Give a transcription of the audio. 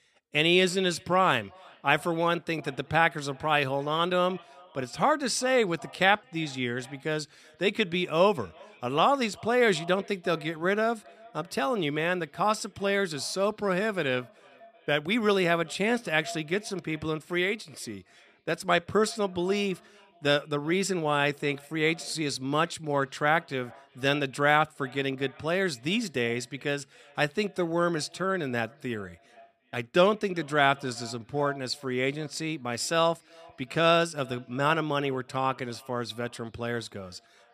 And he isn't his prime. I, for one, think that the Packers will probably hold on to him, but it's hard to say with the cap these years because they could be over. A lot of these players you don't think they'll get rid of. I'm telling you, man, the cost of players is so prohibitive that we really have a chance to actually get some people in free agency. That's my personal belief. The the reason why I think free agency is much more attractive than the draft for getting good players these days because I think the worm is turned in that theory. I don't think the draft is as important as free agency myself because of the amount of money we're talking as far as veteran players goes.